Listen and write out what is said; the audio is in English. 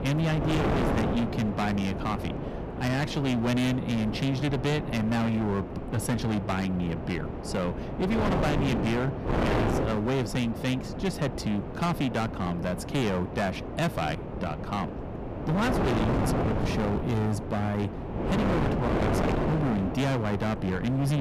and the idea is that you can buy me a coffee. I actually went in and changed it a bit and now you're essentially buying me a beer. So, if you want to buy me a beer as a way of saying thanks, just head to coffee.com, that's ko-fi.com. The last way that you can support the show is by heading over to our website homebrewingdiy.beer and